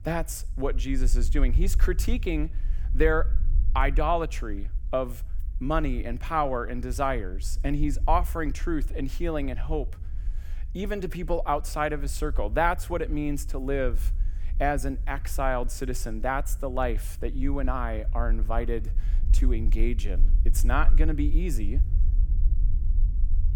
That's what Jesus is doing. He's critiquing their idolatry of money and power and desires, and he's offering truth and healing and hope even to people outside of his circle. That's what it means to live as an exiled citizen. That's the life that you and I are invited to engage in. It's not going to be easy,